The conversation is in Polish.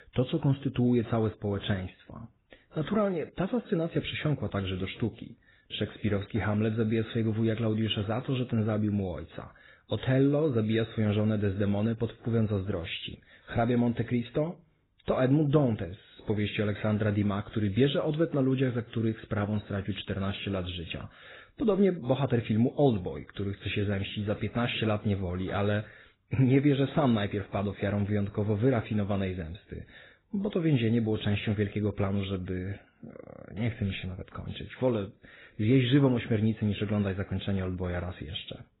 to, co konstytuuje całe społeczeństwo. Naturalnie ta fascynacja przesiąkła także do sztuki. Szekspirowski Hamlet zabija swojego wuja Klaudiusza za to, że ten zabił mu ojca. Otello zabija swoją żonę Desdemony pod wpływem zazdrości. Hrabia Monte Cristo to Edmund Dantes z powieści Aleksandra Dima, który bierze odwet na ludziach, za których sprawą stracił 14 lat życia. Podobnie bohater filmu Oldboy, który chce się zemścić za 15 lat niewoli, ale nie wie, że sam najpierw padł ofiarą wyjątkowo wyrafinowanej zemsty. Bo to więzienie było częścią wielkiego planu, żeby... Nie chcemy się nawet kończyć. Wolę zjeść żywą ośmiornicę, niż oglądać zakończenie Oldboya raz jeszcze.